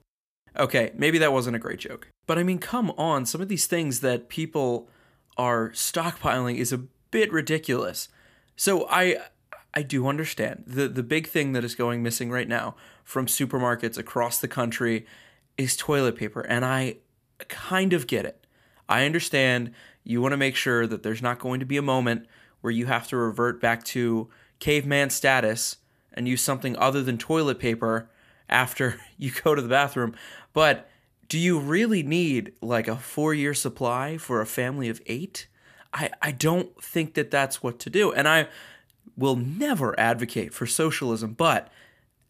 Okay, maybe that wasn't a great joke. But I mean, come on, some of these things that people our stockpiling is a bit ridiculous. So I I do understand. The the big thing that is going missing right now from supermarkets across the country is toilet paper and I kind of get it. I understand you want to make sure that there's not going to be a moment where you have to revert back to caveman status and use something other than toilet paper after you go to the bathroom, but do you really need like a four year supply for a family of eight? I, I don't think that that's what to do. And I will never advocate for socialism, but